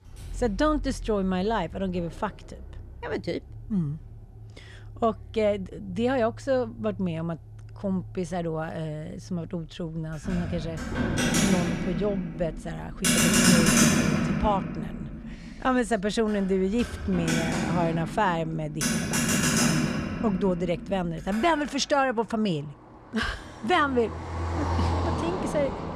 Så don't destroy my life, I don't give a fuck typ. Ja men typ. Mm. Och eh, det har jag också varit med om, att kompisar då eh, som har varit otrogna, sen har kanske någon på jobbet såhär, skickat ett mail till partnern. Ja, men, såhär, personen du är gift med har en affär med ditten och datten. Liksom. Mm. Och då direkt vänder det. Vem vill förstöra vår familj? Vem vill? Men, jag bara tänker så här,